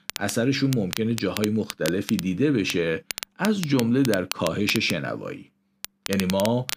اثرشون ممکنه جاهای مختلفی دیده بشه از جمله در کاهش شنوایی یعنی ما